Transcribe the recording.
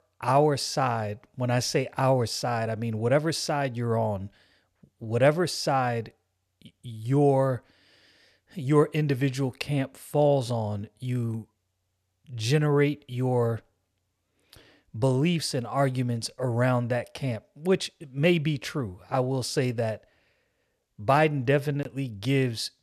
our side when i say our side i mean whatever side you're on whatever side y- your your individual camp falls on you generate your beliefs and arguments around that camp which may be true i will say that biden definitely gives